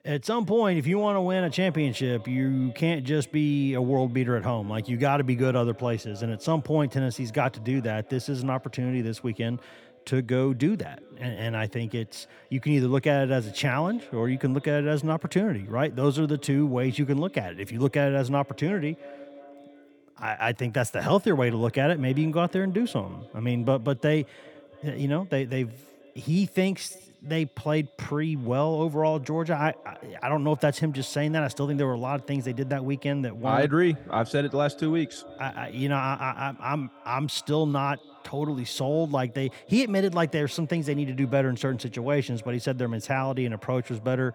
at some point, if you want to win a championship, you can't just be a world beater at home. Like, you got to be good other places. And at some point, Tennessee's got to do that. This is an opportunity this weekend to go do that. And, and I think it's, you can either look at it as a challenge or you can look at it as an opportunity, right? Those are the two ways you can look at it. If you look at it as an opportunity, I think that's the healthier way to look at it maybe you can go out there and do something I mean but but they you know they they've he thinks they played pretty well overall Georgia I I, I don't know if that's him just saying that I still think there were a lot of things they did that weekend that weren't. I agree I've said it the last two weeks I, I you know I, I I'm I'm still not totally sold like they he admitted like there's some things they need to do better in certain situations but he said their mentality and approach was better